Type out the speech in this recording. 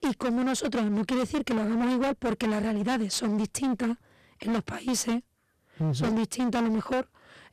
y cómo nosotros, no quiere decir que lo hagamos igual, porque las realidades son distintas en los países, uh-huh. son distintas a lo mejor,